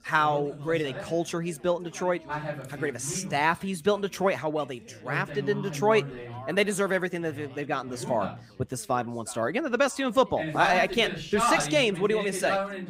how great of a culture he's built in Detroit, how great of a staff he's built in Detroit, how well they've drafted in Detroit. And they deserve everything that they've gotten this far with this five and one star. Again, they're the best team in football. I, I can't. Through six games, what do you want me to say?